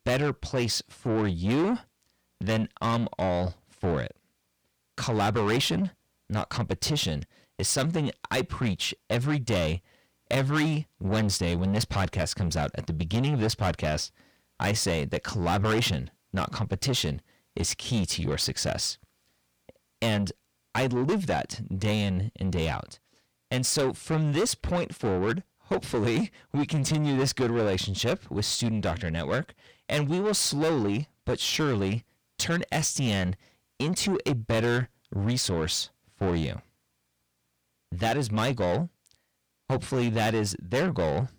better place for you, then I'm all for it. Collaboration, not competition, is something I preach every day, every Wednesday when this podcast comes out. At the beginning of this podcast, I say that collaboration, not competition, is key to your success. And I live that day in and day out. And so from this point forward, Hopefully we continue this good relationship with Student Doctor Network and we will slowly but surely turn SDN into a better resource for you. That is my goal. Hopefully that is their goal.